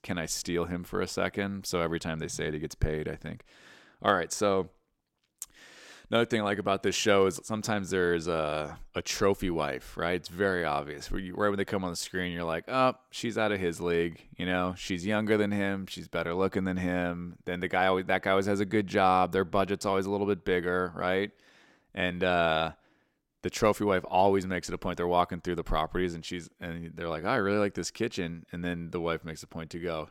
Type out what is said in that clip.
can I steal him for a second? So every time they say it, he gets paid, I think. All right. So another thing I like about this show is sometimes there's a, a trophy wife, right? It's very obvious. Where you, right when they come on the screen, you're like, Oh, she's out of his league. You know, she's younger than him, she's better looking than him. Then the guy always, that guy always has a good job, their budget's always a little bit bigger, right? And uh the trophy wife always makes it a point they're walking through the properties and she's and they're like oh, i really like this kitchen and then the wife makes a point to go